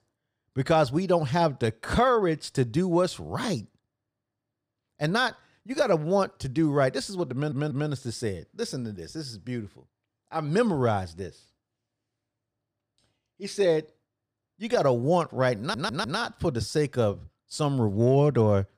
because we don't have the courage to do what's right. And not, you gotta want to do right. This is what the minister said. Listen to this. This is beautiful. I memorized this. He said, You gotta want right, not for the sake of some reward or